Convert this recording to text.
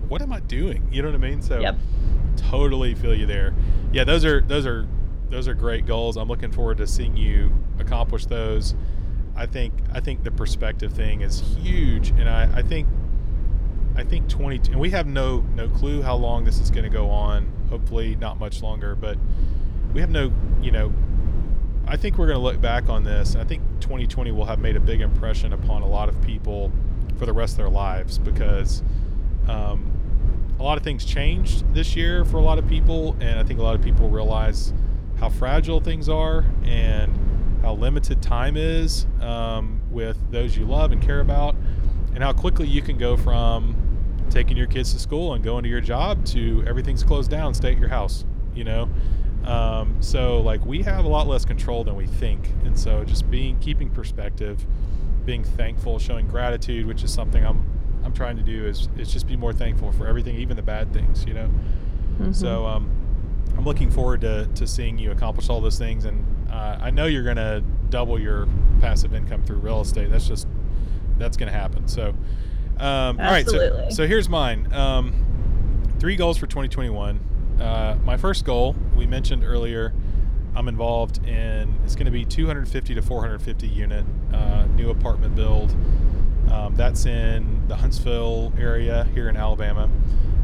What am I doing? You know what I mean? So, yep. totally feel you there. Yeah, those are those are those are great goals. I'm looking forward to seeing you accomplish those. I think I think the perspective thing is huge, and I, I think. I think twenty, and we have no no clue how long this is going to go on. Hopefully, not much longer. But we have no, you know, I think we're going to look back on this. I think twenty twenty will have made a big impression upon a lot of people for the rest of their lives because um, a lot of things changed this year for a lot of people, and I think a lot of people realize how fragile things are and how limited time is um, with those you love and care about, and how quickly you can go from taking your kids to school and going to your job to everything's closed down stay at your house you know um, so like we have a lot less control than we think and so just being keeping perspective being thankful showing gratitude which is something i'm i'm trying to do is is just be more thankful for everything even the bad things you know mm-hmm. so um i'm looking forward to to seeing you accomplish all those things and uh, i know you're gonna double your passive income through real estate that's just that's gonna happen so um, all right. So, so here's mine. Um, three goals for 2021. Uh, my first goal, we mentioned earlier, I'm involved in it's going to be 250 to 450 unit uh, new apartment build. Um, that's in the Huntsville area here in Alabama.